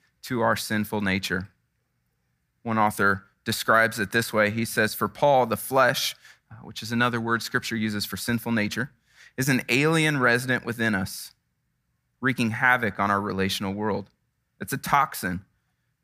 to our sinful nature. One author describes it this way He says, for Paul, the flesh, which is another word Scripture uses for sinful nature, is an alien resident within us, wreaking havoc on our relational world. It's a toxin,